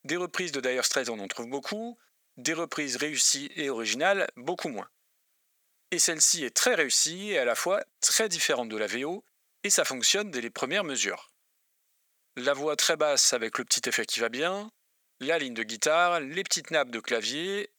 Des reprises de Dire Straight, on en trouve beaucoup des reprises réussies et originales, beaucoup moins. Et celle-ci est très réussie et à la fois très différente de la VO, et ça fonctionne dès les premières mesures. La voix très basse avec le petit effet qui va bien, la ligne de guitare, les petites nappes de clavier,